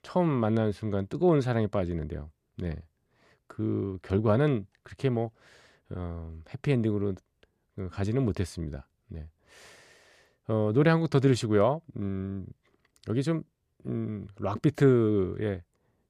처음 만나는 순간 뜨거운 사랑에 빠지는데요. 예. 그 결과는 그렇게 뭐 어, 해피엔딩으로 가지는 못했습니다. 네. 어, 노래 한곡더 들으시고요. 음, 여기 좀락 음, 비트의